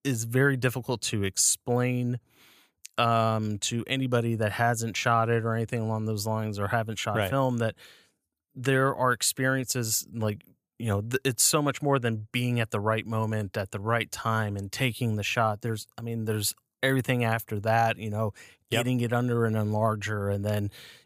is very difficult to explain um, to anybody that hasn't shot it or anything along those lines or haven't shot right. a film that there are experiences like, you know, th- it's so much more than being at the right moment at the right time and taking the shot. There's, I mean, there's everything after that, you know, getting yep. it under an enlarger and then,